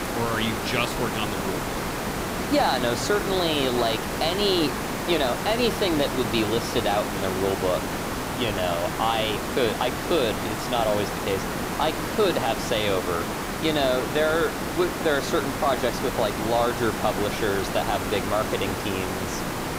Or are you just working on the rule book? Yeah, no, certainly like any you know, anything that would be listed out in the rule book. You know, I could, I could. It's not always the case. I could have say over. you know, there w- there are certain projects with like larger publishers that have big marketing teams,